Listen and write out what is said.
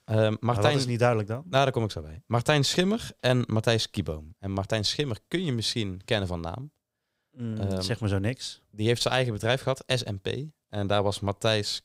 Martijn, maar dat is niet duidelijk dan. Nou, daar kom ik zo bij. Martijn Schimmer en Matthijs Kiboom. En Martijn Schimmer kun je misschien kennen van naam. Mm, um, zeg maar zo niks. Die heeft zijn eigen bedrijf gehad, SMP. En daar was Matthijs